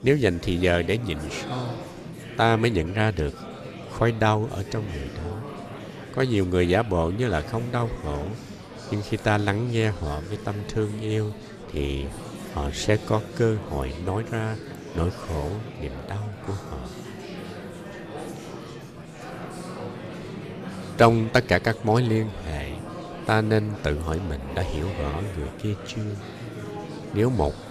Nếu dành thì giờ để nhìn sâu, ta mới nhận ra được khói đau ở trong người đó. Có nhiều người giả bộ như là không đau khổ, nhưng khi ta lắng nghe họ với tâm thương yêu, thì họ sẽ có cơ hội nói ra nỗi khổ, niềm đau của họ. Trong tất cả các mối liên hệ, ta nên tự hỏi mình đã hiểu rõ người kia chưa? Nếu một